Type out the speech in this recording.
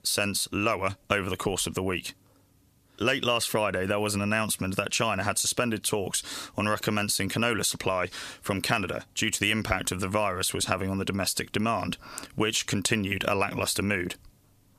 cents lower over the course of the week. Late last Friday, there was an announcement that China had suspended talks on recommencing canola supply from Canada due to the impact of the virus was having on the domestic demand, which continued a lacklustre mood.